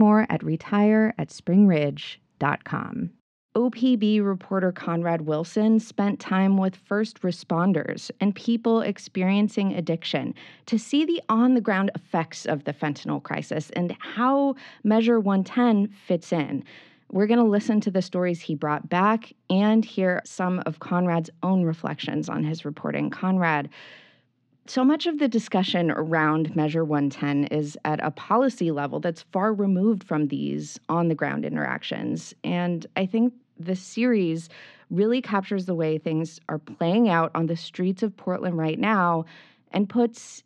at Retire at SpringRidge.com. OPB reporter Conrad Wilson spent time with first responders and people experiencing addiction to see the on the ground effects of the fentanyl crisis and how Measure 110 fits in. We're going to listen to the stories he brought back and hear some of Conrad's own reflections on his reporting. Conrad, so much of the discussion around Measure 110 is at a policy level that's far removed from these on the ground interactions. And I think. The series really captures the way things are playing out on the streets of Portland right now and puts